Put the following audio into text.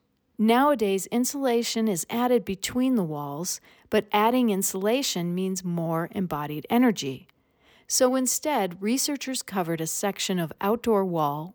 Nowadays, insulation is added between the walls, but adding insulation means more embodied energy. So instead, researchers covered a section of outdoor wall